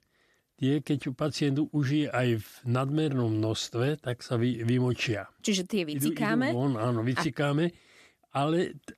tie keď pacient užije aj v nadmernom množstve, tak sa vy, vymočia. Čiže tie vycikáme? Áno, vycikáme. A... Ale t-